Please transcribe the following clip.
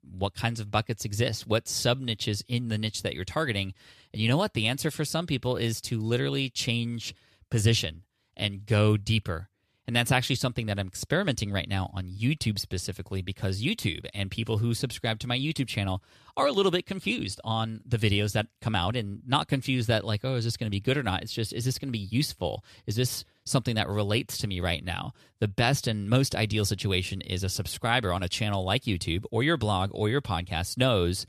what kinds of buckets exist, what sub niches in the niche that you're targeting. And you know what? The answer for some people is to literally change position and go deeper. And that's actually something that I'm experimenting right now on YouTube specifically because YouTube and people who subscribe to my YouTube channel are a little bit confused on the videos that come out and not confused that, like, oh, is this going to be good or not? It's just, is this going to be useful? Is this something that relates to me right now? The best and most ideal situation is a subscriber on a channel like YouTube or your blog or your podcast knows